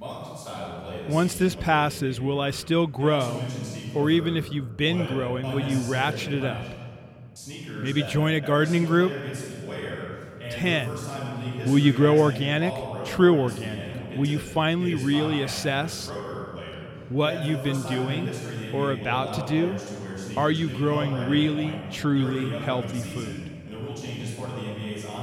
once this passes, will I still grow? Or even if you've been growing, will you ratchet it up? Maybe join a gardening group? 10. Will you grow organic? True organic. Will you finally really assess what you've been doing or about to do? Are you growing really, truly healthy food?